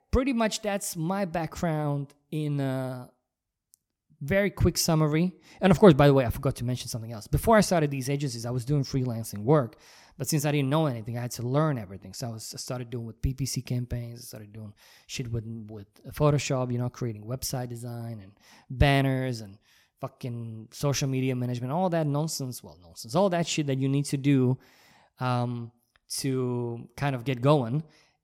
pretty much that's my background in a very quick summary and of course by the way i forgot to mention something else before i started these agencies i was doing freelancing work but since i didn't know anything i had to learn everything so i, was, I started doing with ppc campaigns i started doing shit with, with photoshop you know creating website design and banners and fucking social media management all that nonsense well nonsense all that shit that you need to do um, to kind of get going,